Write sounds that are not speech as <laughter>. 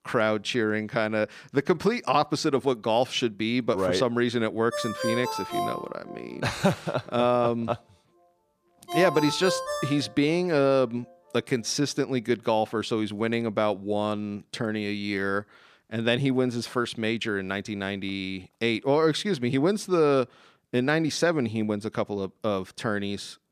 crowd cheering, kind of the complete opposite of what golf should be, but right. for some reason it works in Phoenix. If you know what I mean. Um, <laughs> Yeah, but he's just, he's being a, a consistently good golfer. So he's winning about one tourney a year. And then he wins his first major in 1998. Or excuse me, he wins the, in 97, he wins a couple of, of tourneys.